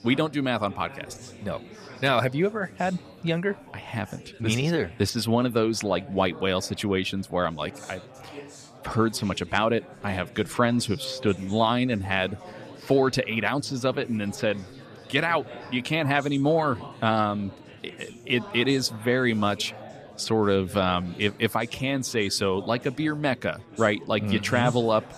we don't do math on podcasts. No. Now, have you ever had younger? I haven't. This me is, neither. This is one of those like white whale situations where I'm like, I've heard so much about it. I have good friends who have stood in line and had four to eight ounces of it and then said, get out. You can't have any more. Um it it, it is very much sort of um if if I can say so, like a beer mecca, right? Like mm-hmm. you travel up